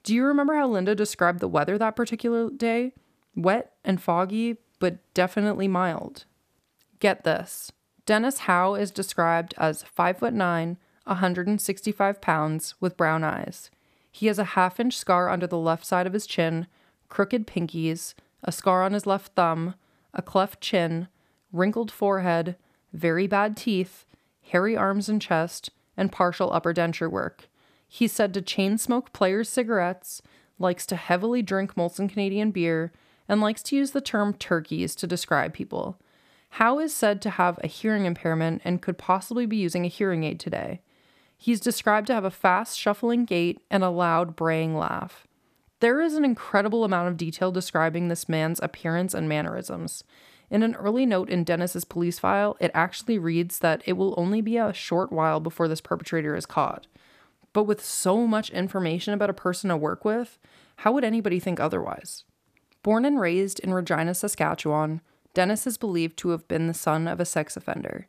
do you remember how linda described the weather that particular day wet and foggy but definitely mild get this dennis howe is described as five foot nine one hundred and sixty five pounds with brown eyes he has a half inch scar under the left side of his chin crooked pinkies a scar on his left thumb a cleft chin wrinkled forehead very bad teeth hairy arms and chest and partial upper denture work. He's said to chain smoke players' cigarettes, likes to heavily drink Molson Canadian beer, and likes to use the term turkeys to describe people. Howe is said to have a hearing impairment and could possibly be using a hearing aid today. He's described to have a fast, shuffling gait and a loud, braying laugh. There is an incredible amount of detail describing this man's appearance and mannerisms. In an early note in Dennis's police file, it actually reads that it will only be a short while before this perpetrator is caught. But with so much information about a person to work with, how would anybody think otherwise? Born and raised in Regina, Saskatchewan, Dennis is believed to have been the son of a sex offender.